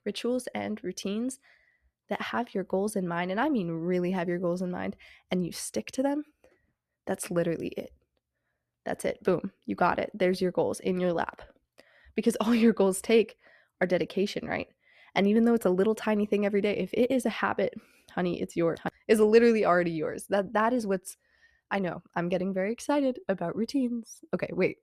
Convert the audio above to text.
rituals and routines that have your goals in mind, and I mean really have your goals in mind, and you stick to them, that's literally it. That's it. Boom, you got it. There's your goals in your lap. Because all your goals take are dedication, right? And even though it's a little tiny thing every day, if it is a habit, Honey, it's your honey, is literally already yours. That that is what's. I know I'm getting very excited about routines. Okay, wait,